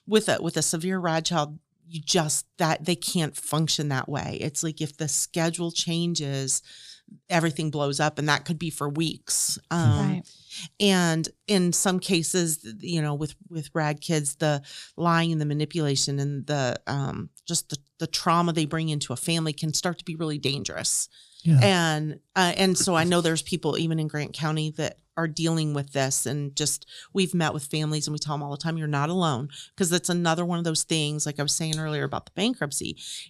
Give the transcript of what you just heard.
with a With a severe child, you just that they can't function that way. It's like if the schedule changes, everything blows up, and that could be for weeks. Um, right and in some cases you know with with rag kids the lying and the manipulation and the um, just the, the trauma they bring into a family can start to be really dangerous yeah. and uh, and so i know there's people even in grant county that are dealing with this and just we've met with families and we tell them all the time you're not alone because that's another one of those things like i was saying earlier about the bankruptcy